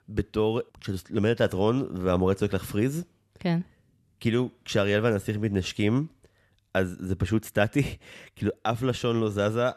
בתור, כשאתה לומד את התיאטרון והמורה צועק לך פריז. כן. כאילו, כשאריאל והנסיך מתנשקים, אז זה פשוט סטטי, כאילו, אף לשון לא זזה,